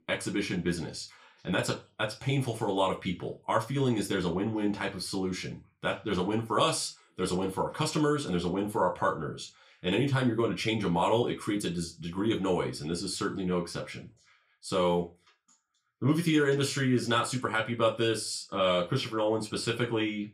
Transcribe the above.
exhibition business, and that's a that's painful for a lot of people. Our feeling is there's a win win type of solution that there's a win for us, there's a win for our customers, and there's a win for our partners. And anytime you're going to change a model, it creates a degree of noise, and this is certainly no exception. So." The movie theater industry is not super happy about this. Uh, Christopher Nolan, specifically,